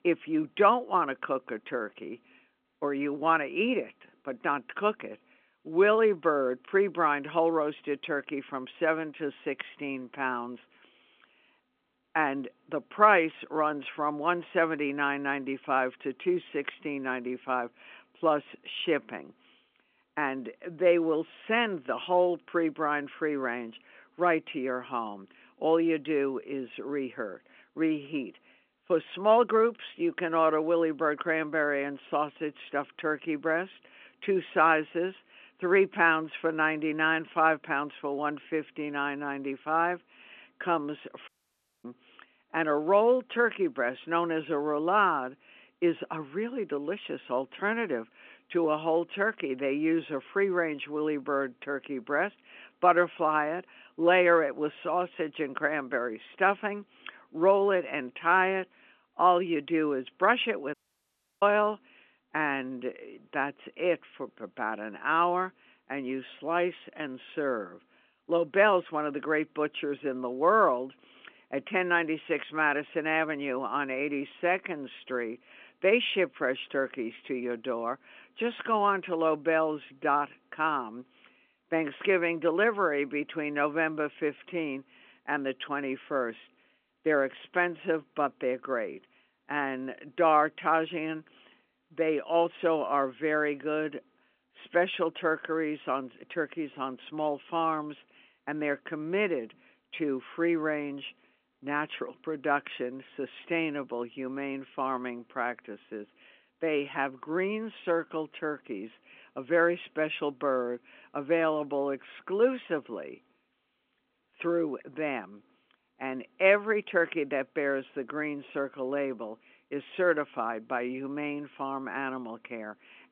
if you don't want to cook a turkey or you want to eat it but not cook it Willie Bird pre brined whole roasted turkey from seven to 16 pounds, and the price runs from 179 to 216 plus shipping. And they will send the whole pre brined free range right to your home, all you do is reheat for small groups you can order willy bird cranberry and sausage stuffed turkey breast two sizes three pounds for ninety nine five pounds for one fifty nine ninety five comes frozen and a rolled turkey breast known as a roulade is a really delicious alternative to a whole turkey. They use a free range willy bird turkey breast, butterfly it, layer it with sausage and cranberry stuffing, roll it and tie it. All you do is brush it with oil, and that's it for about an hour. And you slice and serve. Lobel's one of the great butchers in the world. At 1096 Madison Avenue on 82nd Street, they ship fresh turkeys to your door. Just go on to Lobels.com. Thanksgiving delivery between November 15 and the 21st. They're expensive, but they're great. And Dar Tazian, they also are very good. Special turkeys on, turkeys on small farms, and they're committed to free range. Natural production, sustainable, humane farming practices. They have green circle turkeys, a very special bird, available exclusively through them. And every turkey that bears the green circle label is certified by Humane Farm Animal Care